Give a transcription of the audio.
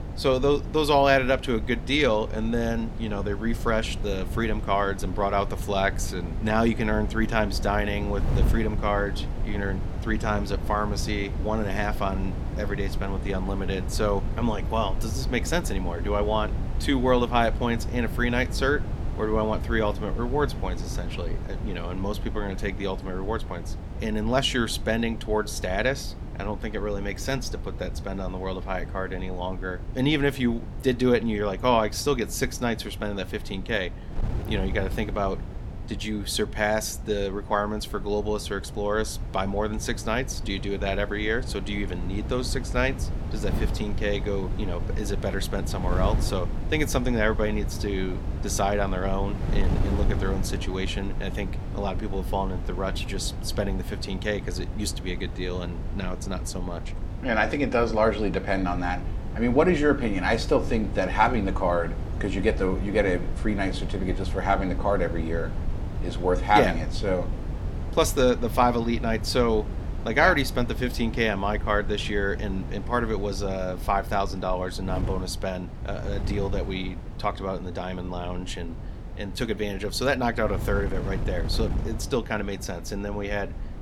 So those those all added up to a good deal. And then you know they refreshed the Freedom cards and brought out the Flex, and now you can earn three times dining with the Freedom cards. You can earn three times at pharmacy one and a half on every day spend with the unlimited so i'm like well does this make sense anymore do i want two world of hyatt points and a free night cert or do i want three ultimate rewards points essentially and, you know and most people are going to take the ultimate rewards points and unless you're spending towards status i don't think it really makes sense to put that spend on the world of hyatt card any longer and even if you did do it and you're like oh i still get six nights for spending that 15k you know you got to think about did you surpass the requirements for Globalists or Explorers by more than six nights? Do you do that every year? So do you even need those six nights? Does that 15k go? You know, is it better spent somewhere else? So I think it's something that everybody needs to decide on their own and and look at their own situation. I think a lot of people have fallen into the rut of just spending the 15k because it used to be a good deal and now it's not so much. And I think it does largely depend on that. I mean, what is your opinion? I still think that having the card because you get the you get a free night certificate just for having the card every year is worth having it yeah. so plus the the five elite nights so like i already spent the 15k on my card this year and and part of it was a uh, five thousand dollars in non-bonus spend uh, a deal that we talked about in the diamond lounge and and took advantage of so that knocked out a third of it right there so it, it still kind of made sense and then we had